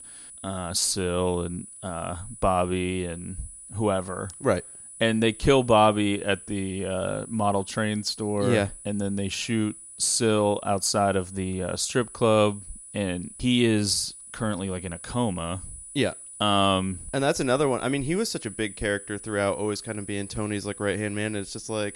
uh, sil and uh, Bobby and whoever. Right. And they kill Bobby at the uh, model train store. Yeah. And then they shoot sil outside of the uh, strip club, and he is currently like in a coma. Yeah um and that's another one i mean he was such a big character throughout always kind of being tony's like right hand man and it's just